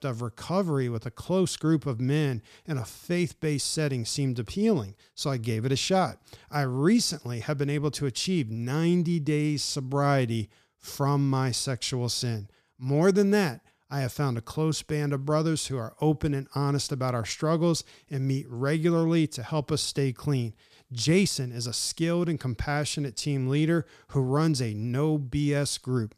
of recovery with a close group of men in a faith based setting seemed appealing, so I gave it a shot. I recently have been able to achieve 90 days sobriety from my sexual sin. More than that, i have found a close band of brothers who are open and honest about our struggles and meet regularly to help us stay clean jason is a skilled and compassionate team leader who runs a no bs group